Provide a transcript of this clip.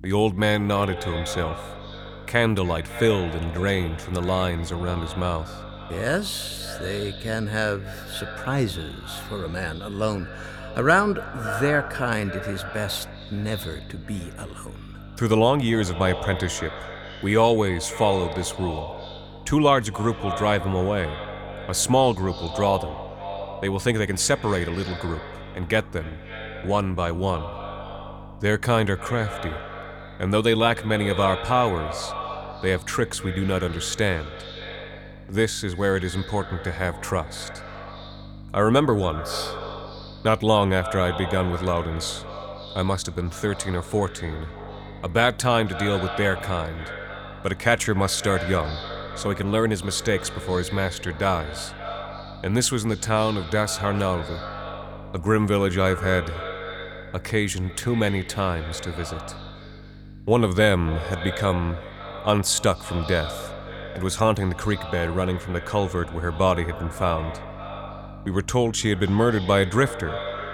The old man nodded to himself, candlelight filled and drained from the lines around his mouth. Yes, they can have surprises for a man alone. Around their kind, it is best never to be alone. Through the long years of my apprenticeship, we always followed this rule. Too large a group will drive them away. A small group will draw them. They will think they can separate a little group and get them one by one. Their kind are crafty, and though they lack many of our powers, they have tricks we do not understand. This is where it is important to have trust. I remember once, not long after I'd begun with Laudens, I must have been thirteen or fourteen, a bad time to deal with their kind but a catcher must start young so he can learn his mistakes before his master dies and this was in the town of das harnalve a grim village i've had occasion too many times to visit. one of them had become unstuck from death and was haunting the creek bed running from the culvert where her body had been found we were told she had been murdered by a drifter